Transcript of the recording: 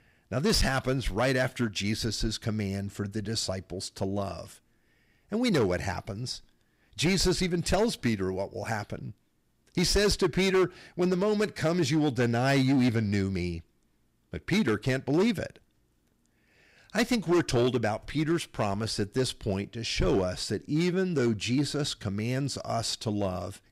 Now, this happens right after Jesus' command for the disciples to love. And we know what happens. Jesus even tells Peter what will happen. He says to Peter, When the moment comes, you will deny you even knew me. But Peter can't believe it. I think we're told about Peter's promise at this point to show us that even though Jesus commands us to love